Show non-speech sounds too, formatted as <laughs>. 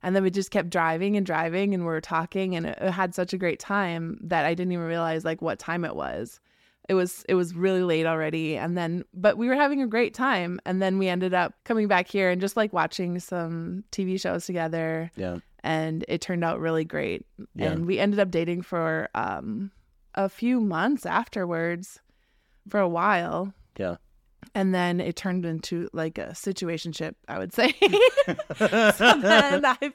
And then we just kept driving and driving and we were talking and it had such a great time that I didn't even realize like what time it was. It was it was really late already, and then but we were having a great time, and then we ended up coming back here and just like watching some TV shows together, yeah. And it turned out really great, yeah. and we ended up dating for um, a few months afterwards, for a while, yeah. And then it turned into like a situationship, I would say. And <laughs> so I